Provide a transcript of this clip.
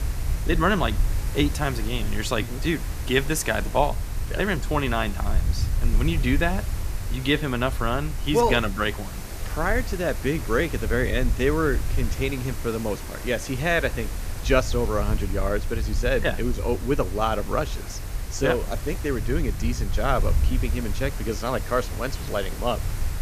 They'd run him like eight times a game. And you're just like, mm-hmm. dude, give this guy the ball. Yeah. They ran him 29 times. And when you do that, you give him enough run, he's well, going to break one. Prior to that big break at the very end, they were containing him for the most part. Yes, he had I think just over hundred yards, but as you said, yeah. it was with a lot of rushes. So yeah. I think they were doing a decent job of keeping him in check because it's not like Carson Wentz was lighting him up.